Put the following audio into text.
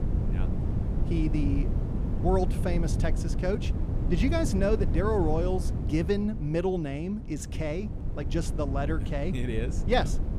Yeah. He the world famous Texas coach did you guys know that daryl royal's given middle name is k like just the letter k it is yes no.